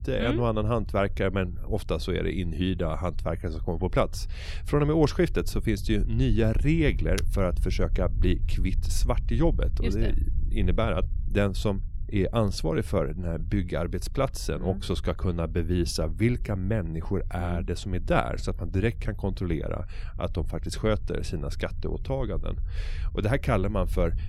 det är en mm. och annan hantverkare men ofta så är det inhyrda hantverkare som kommer på plats. Från och med årsskiftet så finns det ju nya regler för att försöka bli kvitt svartjobbet och det innebär att den som är ansvarig för den här byggarbetsplatsen också ska kunna bevisa vilka människor är det som är där så att man direkt kan kontrollera att de faktiskt sköter sina skatteåtaganden. Och det här kallar man för